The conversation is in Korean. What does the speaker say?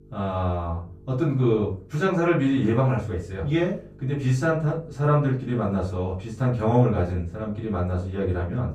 어떤 그 불상사를 미리 예방할 수가 있어요. 그런데 예. 비슷한 사람들끼리 만나서 비슷한 경험을 가진 사람끼리 만나서 이야기하면